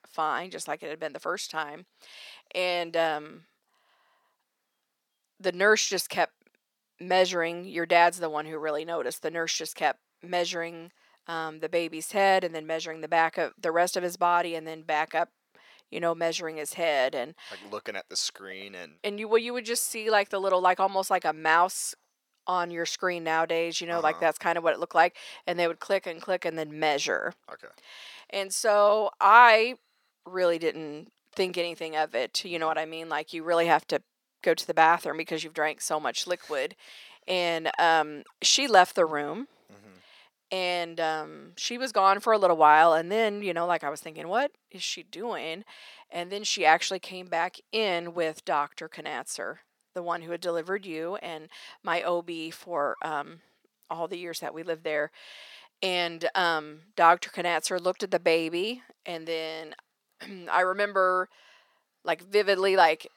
fine, just like it had been the first time. And um, the nurse just kept measuring. Your dad's the one who really noticed. The nurse just kept measuring. Um, the baby's head and then measuring the back of the rest of his body and then back up, you know, measuring his head and like looking at the screen and And you well, you would just see like the little like almost like a mouse on your screen nowadays, you know, uh-huh. like that's kind of what it looked like. And they would click and click and then measure. Okay. And so I really didn't think anything of it. You mm-hmm. know what I mean? Like you really have to go to the bathroom because you've drank so much liquid. And um, she left the room. mm mm-hmm. And um she was gone for a little while and then, you know, like I was thinking, what is she doing? And then she actually came back in with Dr. Knatzer, the one who had delivered you and my OB for um, all the years that we lived there. And um, Dr. Knatzer looked at the baby and then I remember, like vividly like